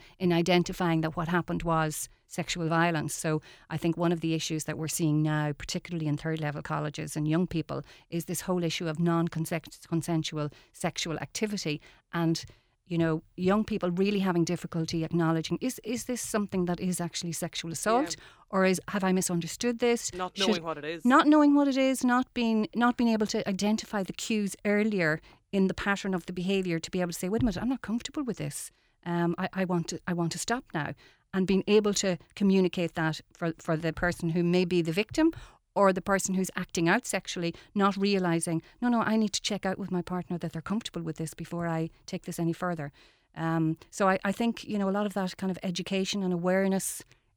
in identifying that what happened was sexual violence. So I think one of the issues that we're seeing now, particularly in third level colleges and young people, is this whole issue of non-consensual sexual activity, and you know, young people really having difficulty acknowledging is—is is this something that is actually sexual assault, yeah. or is have I misunderstood this? Not knowing Should, what it is, not knowing what it is, not being not being able to identify the cues earlier in the pattern of the behavior to be able to say, wait a minute, I'm not comfortable with this. Um, I, I want to I want to stop now. And being able to communicate that for, for the person who may be the victim or the person who's acting out sexually, not realizing, no, no, I need to check out with my partner that they're comfortable with this before I take this any further. Um so I, I think, you know, a lot of that kind of education and awareness